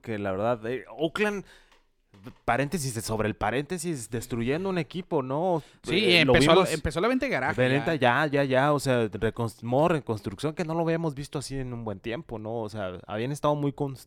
que la verdad. Eh, Oakland. Paréntesis sobre el paréntesis, destruyendo un equipo, ¿no? Sí, eh, empezó, la, empezó la venta de garage. Venta ya, ya, ya. O sea, reconstru- modo reconstrucción, que no lo habíamos visto así en un buen tiempo, ¿no? O sea, habían estado muy